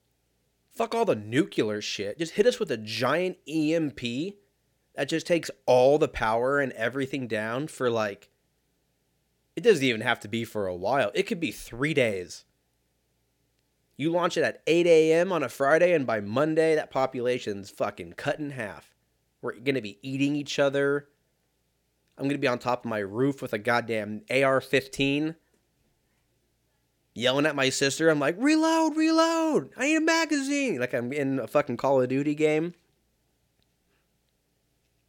Fuck all the nuclear shit. Just hit us with a giant EMP that just takes all the power and everything down for like. It doesn't even have to be for a while. It could be three days. You launch it at 8 a.m. on a Friday, and by Monday, that population's fucking cut in half. We're gonna be eating each other. I'm gonna be on top of my roof with a goddamn AR 15. Yelling at my sister, I'm like, reload, reload. I need a magazine. Like, I'm in a fucking Call of Duty game.